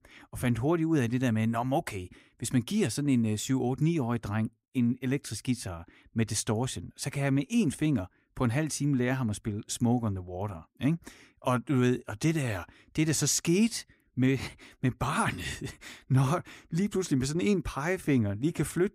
og fandt hurtigt ud af det der med, at okay, hvis man giver sådan en 7-8-9-årig dreng en elektrisk guitar med distortion, så kan jeg med en finger på en halv time lære ham at spille Smoke on the Water. Ikke? Og, du ved, og det der, det der så skete med, med barnet, når lige pludselig med sådan en pegefinger lige kan